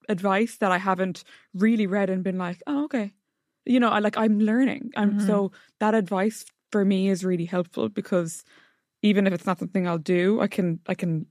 advice that I haven't really read and been like, Oh, okay. You know, I like I'm learning. I'm mm-hmm. so that advice for me is really helpful because even if it's not something I'll do, I can I can